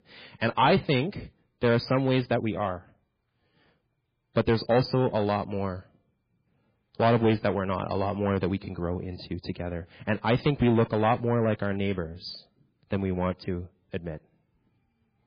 And I think there are some ways that we are, but there's also a lot more, a lot of ways that we're not, a lot more that we can grow into together. And I think we look a lot more like our neighbors than we want to admit.